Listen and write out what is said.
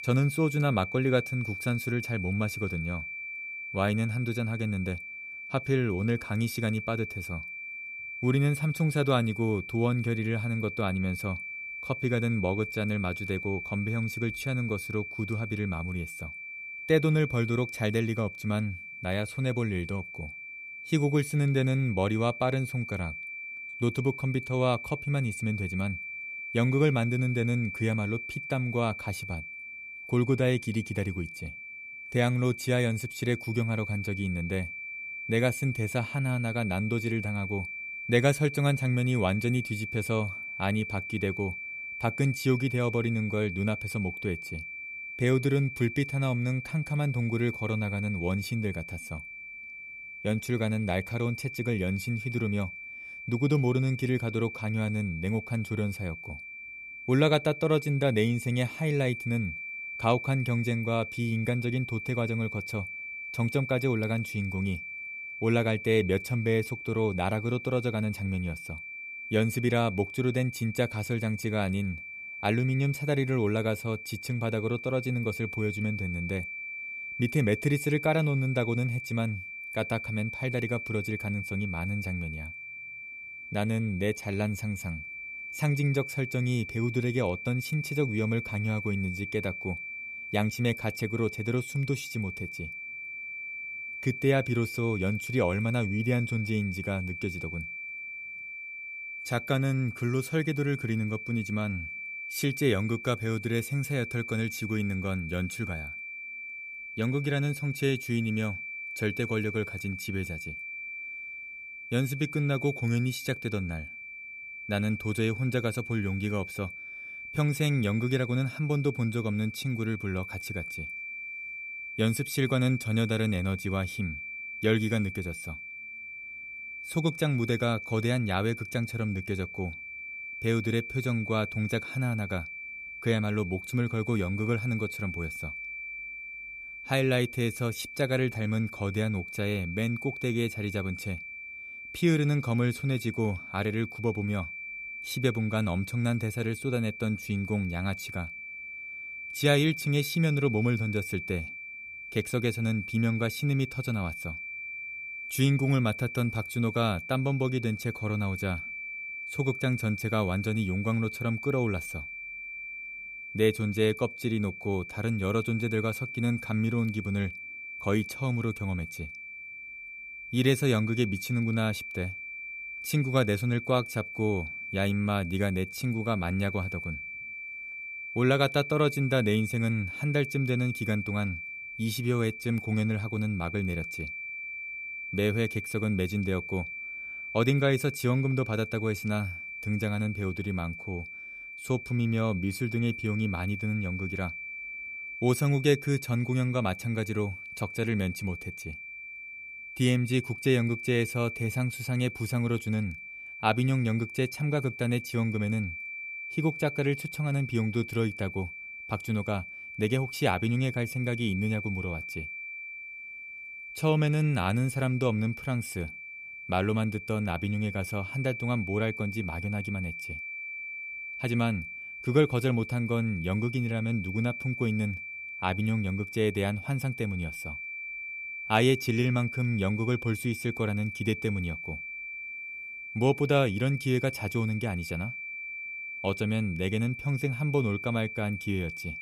저는 소주나 막걸리 같은 국산 술을 잘못 마시거든요. 와인은 한두잔 하겠는데 하필 오늘 강의 시간이 빠듯해서 우리는 삼총사도 아니고 도원 결의를 하는 것도 아니면서. 커피가 든 머그잔을 마주대고 건배 형식을 취하는 것으로 구두 합의를 마무리했어. 때돈을 벌도록 잘될 리가 없지만, 나야 손해볼 일도 없고, 희곡을 쓰는 데는 머리와 빠른 손가락, 노트북 컴퓨터와 커피만 있으면 되지만, 연극을 만드는 데는 그야말로 피땀과 가시밭, 골고다의 길이 기다리고 있지. 대학로 지하 연습실에 구경하러 간 적이 있는데, 내가 쓴 대사 하나하나가 난도질을 당하고, 내가 설정한 장면이 완전히 뒤집혀서 안이 바뀌되고, 밖은 지옥이 되어버리는 걸 눈앞에서 목도했지. 배우들은 불빛 하나 없는 캄캄한 동굴을 걸어나가는 원신들 같았어. 연출가는 날카로운 채찍을 연신 휘두르며 누구도 모르는 길을 가도록 강요하는 냉혹한 조련사였고. 올라갔다 떨어진다 내 인생의 하이라이트는 가혹한 경쟁과 비인간적인 도태 과정을 거쳐 정점까지 올라간 주인공이 올라갈 때몇 천배의 속도로 나락으로 떨어져가는 장면이었어. 연습이라 목주로 된 진짜 가설 장치가 아닌 알루미늄 사다리를 올라가서 지층 바닥으로 떨어지는 것을 보여주면 됐는데 밑에 매트리스를 깔아놓는다고는 했지만 까딱하면 팔다리가 부러질 가능성이 많은 장면이야. 나는 내 잘난 상상. 상징적 설정이 배우들에게 어떤 신체적 위험을 강요하고 있는지 깨닫고 양심의 가책으로 제대로 숨도 쉬지 못했지. 그때야 비로소 연출이 얼마나 위대한 존재인지가 느껴지더군. 작가는 글로 설계도를 그리는 것뿐이지만 실제 연극과 배우들의 생사여털권을 지고 있는 건 연출가야. 연극이라는 성체의 주인이며 절대 권력을 가진 지배자지. 연습이 끝나고 공연이 시작되던 날. 나는 도저히 혼자 가서 볼 용기가 없어 평생 연극이라고는 한 번도 본적 없는 친구를 불러 같이 갔지. 연습실과는 전혀 다른 에너지와 힘, 열기가 느껴졌어. 소극장 무대가 거대한 야외 극장처럼 느껴졌고 배우들의 표정과 동작 하나하나가 그야말로 목숨을 걸고 연극을 하는 것처럼 보였어. 하이라이트에서 십자가를 닮은 거대한 옥자의 맨 꼭대기에 자리 잡은 채피 흐르는 검을 손에 쥐고 아래를 굽어보며 10여분간 엄청난 대사를 쏟아냈던 주인공 양아치가 지하 1층의 시면으로 몸을 던졌을 때 객석에서는 비명과 신음이 터져 나왔어. 주인공을 맡았던 박준호가 땀범벅이 된채 걸어나오자 소극장 전체가 완전히 용광로처럼 끌어올랐어. 내 존재의 껍질이 놓고 다른 여러 존재들과 섞이는 감미로운 기분을 거의 처음으로 경험했지. 이래서 연극에 미치는구나 싶대. 친구가 내 손을 꽉 잡고 야 인마 네가내 친구가 맞냐고 하더군. 올라갔다 떨어진다 내 인생은 한 달쯤 되는 기간 동안 20여 회쯤 공연을 하고는 막을 내렸지. 매회 객석은 매진되었고 어딘가에서 지원금도 받았다고 했으나 등장하는 배우들이 많고 소품이며 미술 등의 비용이 많이 드는 연극이라 오성욱의 그전 공연과 마찬가지로 적자를 면치 못했지 DMZ 국제연극제에서 대상 수상의 부상으로 주는 아비뇽 연극제 참가극단의 지원금에는 희곡 작가를 초청하는 비용도 들어 있다고 박준호가 내게 혹시 아비뇽에 갈 생각이 있느냐고 물어왔지 처음에는 아는 사람도 없는 프랑스, 말로만 듣던 아비뇽에 가서 한달 동안 뭘할 건지 막연하기만 했지. 하지만 그걸 거절 못한 건 연극인이라면 누구나 품고 있는 아비뇽 연극제에 대한 환상 때문이었어. 아예 질릴 만큼 연극을 볼수 있을 거라는 기대 때문이었고. 무엇보다 이런 기회가 자주 오는 게 아니잖아? 어쩌면 내게는 평생 한번 올까 말까 한 기회였지.